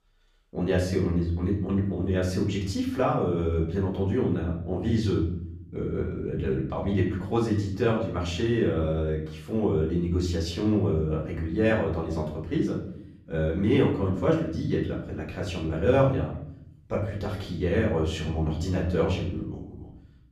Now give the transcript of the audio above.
on est assez on, est, on, est, on on est assez objectif là euh, bien entendu on, a, on vise euh, le, le, parmi les plus gros éditeurs du marché euh, qui font euh, les négociations euh, régulières dans les entreprises euh, mais encore une fois je le dis il y a de la, de la création de valeur il y a pas plus tard qu'hier sur mon ordinateur j'ai bon, bon,